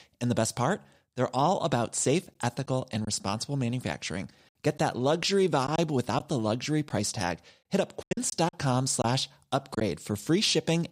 And the best part? They're all about safe, ethical, and responsible manufacturing. Get that luxury vibe without the luxury price tag. Hit up quince.com slash upgrade for free shipping